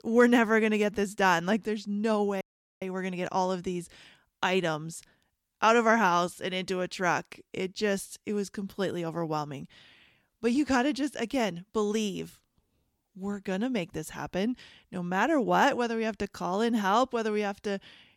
we're never gonna get this done like there's no way we're gonna get all of these items out of our house and into a truck it just it was completely overwhelming but you gotta just again believe we're going to make this happen no matter what whether we have to call in help whether we have to